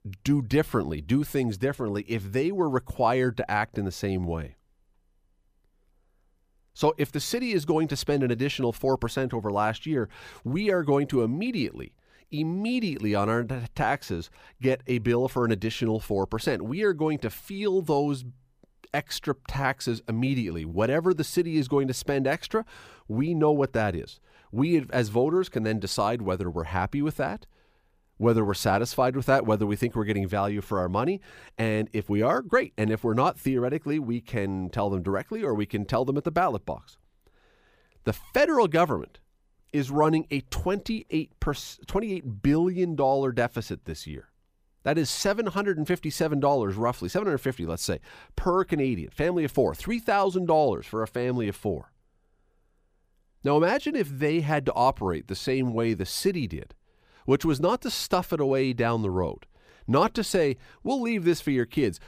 do differently, do things differently, if they were required to act in the same way? So, if the city is going to spend an additional 4% over last year, we are going to immediately, immediately on our taxes, get a bill for an additional 4%. We are going to feel those extra taxes immediately. Whatever the city is going to spend extra, we know what that is. We, as voters, can then decide whether we're happy with that. Whether we're satisfied with that, whether we think we're getting value for our money, and if we are, great. And if we're not, theoretically, we can tell them directly, or we can tell them at the ballot box. The federal government is running a 28%, twenty-eight billion-dollar deficit this year. That is seven hundred and fifty-seven dollars, roughly seven hundred fifty, let's say, per Canadian family of four. Three thousand dollars for a family of four. Now imagine if they had to operate the same way the city did which was not to stuff it away down the road. Not to say, we'll leave this for your kids.